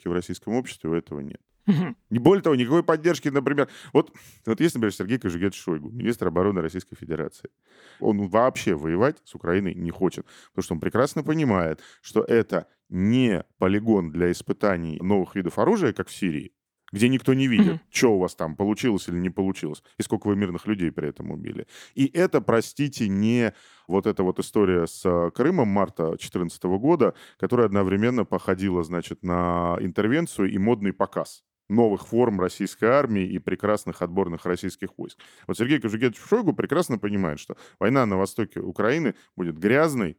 в российском обществе у этого нет. Не mm-hmm. более того, никакой поддержки, например. Вот, вот есть, например, Сергей Кыжигец Шойгу, министр обороны Российской Федерации. Он вообще воевать с Украиной не хочет. Потому что он прекрасно понимает, что это не полигон для испытаний новых видов оружия, как в Сирии, где никто не видел, mm-hmm. что у вас там получилось или не получилось, и сколько вы мирных людей при этом убили. И это, простите, не вот эта вот история с Крымом марта 2014 года, которая одновременно походила значит, на интервенцию и модный показ новых форм российской армии и прекрасных отборных российских войск. Вот Сергей Кожугетович Шойгу прекрасно понимает, что война на востоке Украины будет грязной,